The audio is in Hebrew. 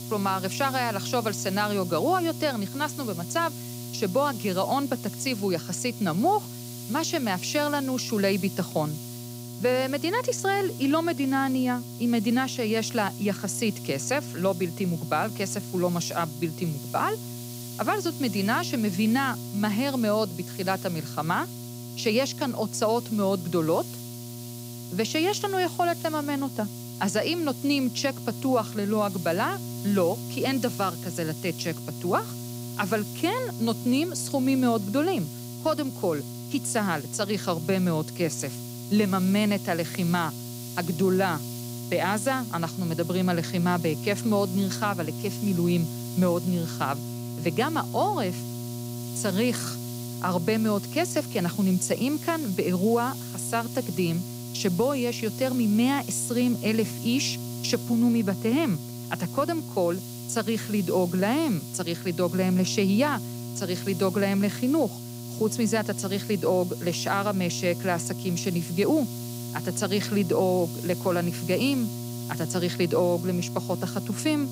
כלומר, אפשר היה לחשוב על סנאריו גרוע יותר, נכנסנו במצב שבו הגירעון בתקציב הוא יחסית נמוך, מה שמאפשר לנו שולי ביטחון. ומדינת ישראל היא לא מדינה ענייה, היא מדינה שיש לה יחסית כסף, לא בלתי מוגבל, כסף הוא לא משאב בלתי מוגבל, אבל זאת מדינה שמבינה מהר מאוד בתחילת המלחמה, שיש כאן הוצאות מאוד גדולות, ושיש לנו יכולת לממן אותה. אז האם נותנים צ'ק פתוח ללא הגבלה? לא, כי אין דבר כזה לתת צ'ק פתוח, אבל כן נותנים סכומים מאוד גדולים. קודם כל, כי צה"ל צריך הרבה מאוד כסף לממן את הלחימה הגדולה בעזה, אנחנו מדברים על לחימה בהיקף מאוד נרחב, על היקף מילואים מאוד נרחב, וגם העורף צריך הרבה מאוד כסף, כי אנחנו נמצאים כאן באירוע חסר תקדים, שבו יש יותר מ-120 אלף איש שפונו מבתיהם. אתה קודם כל צריך לדאוג להם, צריך לדאוג להם לשהייה, צריך לדאוג להם לחינוך. חוץ מזה אתה צריך לדאוג לשאר המשק, לעסקים שנפגעו, אתה צריך לדאוג לכל הנפגעים, אתה צריך לדאוג למשפחות החטופים.